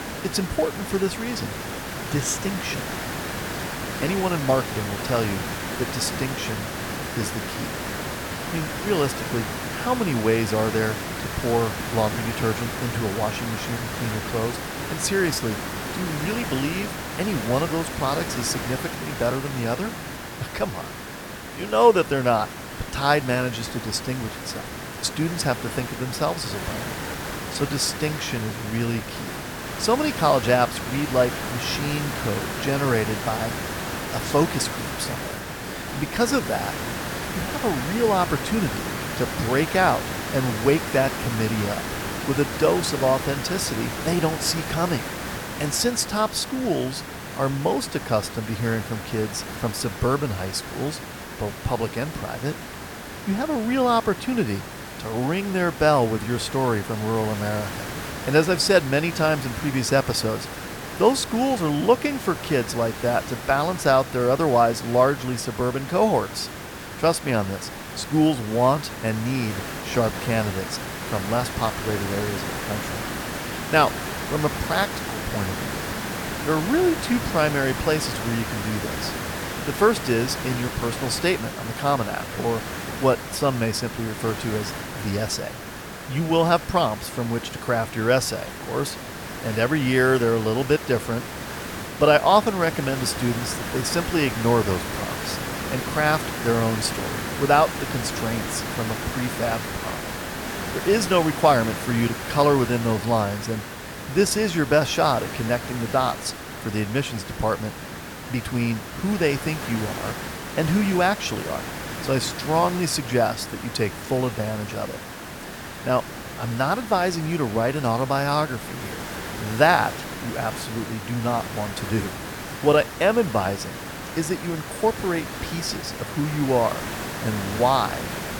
it's important for this reason. Distinction. Anyone in marketing will tell you that distinction is the key. I mean, realistically, how many ways are there to pour laundry detergent into a washing machine and clean your clothes? And seriously, do you really believe any one of those products is significantly better than the other? Come on. You know that they're not. But Tide manages to distinguish itself. Students have to think of themselves as a brand. So, distinction is really key. So many college apps read like machine code generated by a focus group somewhere. And because of that, you have a real opportunity to break out and wake that committee up with a dose of authenticity they don't see coming. And since top schools are most accustomed to hearing from kids from suburban high schools, both public and private, you have a real opportunity to ring their bell with your story from rural America. And as I've said many times in previous episodes, those schools are looking for kids like that to balance out their otherwise largely suburban cohorts. Trust me on this, schools want and need sharp candidates from less populated areas of the country. Now, from a practical point of view, there are really two primary places where you can do this. The first is in your personal statement on the Common App or what some may simply refer to as the essay. You will have prompts from which to craft your essay, of course, and every year they're a little bit different, but I often recommend to students that they simply ignore those prompts and craft their own story without the constraints from a prefab prompt. There is no requirement for you to color within those lines, and this is your best shot at connecting the dots for the admissions department between who they think you are. And who you actually are. So, I strongly suggest that you take full advantage of it. Now, I'm not advising you to write an autobiography here. That you absolutely do not want to do. What I am advising is that you incorporate pieces of who you are and why